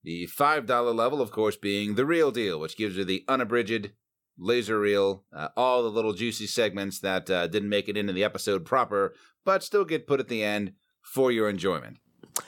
The $5 level, of course, being the real deal, which gives you the unabridged laser reel, uh, all the little juicy segments that uh, didn't make it into the episode proper, but still get put at the end for your enjoyment